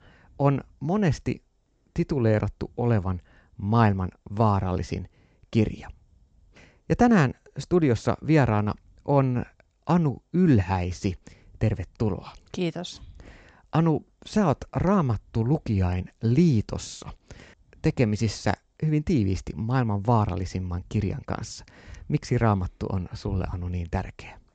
on monesti tituleerattu olevan maailman vaarallisin kirja. Ja tänään studiossa vieraana on Anu Ylhäisi. Tervetuloa. Kiitos. Anu, sä oot Raamattu lukijain liitossa tekemisissä hyvin tiiviisti maailman vaarallisimman kirjan kanssa. Miksi Raamattu on sulle, annu niin tärkeä?